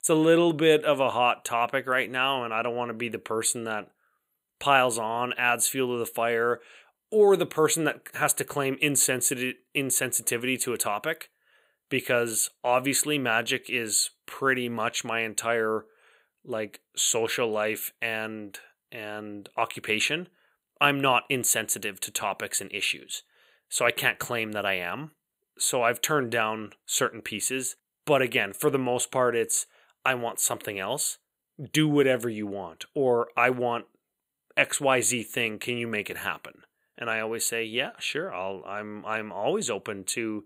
it's a little bit of a hot topic right now and I don't want to be the person that piles on, adds fuel to the fire or the person that has to claim insensitive insensitivity to a topic because obviously magic is pretty much my entire like social life and and occupation. I'm not insensitive to topics and issues. So I can't claim that I am. So I've turned down certain pieces, but again, for the most part it's I want something else. Do whatever you want, or I want X Y Z thing. Can you make it happen? And I always say, yeah, sure. I'll, I'm I'm always open to